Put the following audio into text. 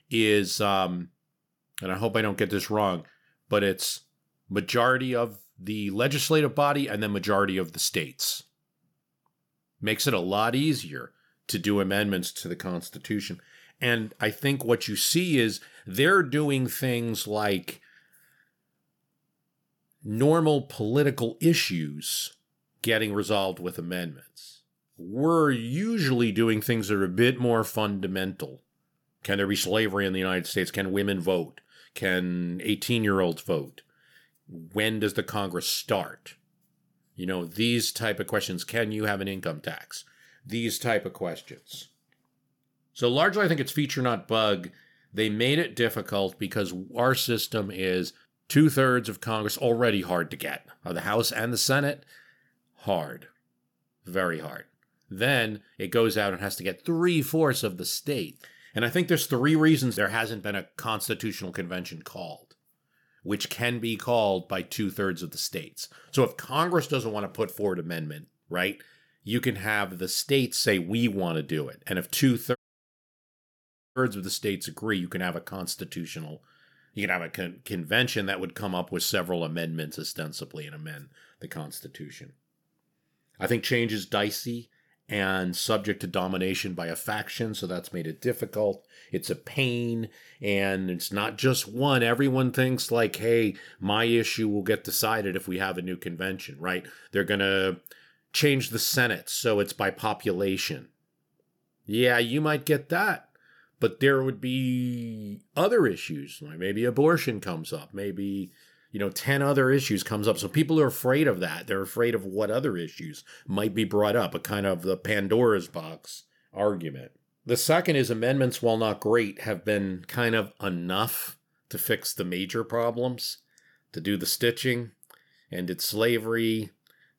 is, um, and I hope I don't get this wrong, but it's majority of the legislative body and then majority of the states. Makes it a lot easier to do amendments to the Constitution. And I think what you see is they're doing things like, Normal political issues getting resolved with amendments. We're usually doing things that are a bit more fundamental. Can there be slavery in the United States? Can women vote? Can 18 year olds vote? When does the Congress start? You know, these type of questions. Can you have an income tax? These type of questions. So largely, I think it's feature, not bug. They made it difficult because our system is Two-thirds of Congress already hard to get. Of the House and the Senate? Hard. Very hard. Then it goes out and has to get three-fourths of the state. And I think there's three reasons there hasn't been a constitutional convention called, which can be called by two-thirds of the states. So if Congress doesn't want to put forward amendment, right, you can have the states say we want to do it. And if two-thirds of the states agree, you can have a constitutional. You can have a convention that would come up with several amendments, ostensibly, and amend the Constitution. I think change is dicey and subject to domination by a faction, so that's made it difficult. It's a pain, and it's not just one. Everyone thinks, like, hey, my issue will get decided if we have a new convention, right? They're going to change the Senate, so it's by population. Yeah, you might get that. But there would be other issues. Maybe abortion comes up. Maybe, you know, ten other issues comes up. So people are afraid of that. They're afraid of what other issues might be brought up, a kind of the Pandora's box argument. The second is amendments, while not great, have been kind of enough to fix the major problems, to do the stitching, and slavery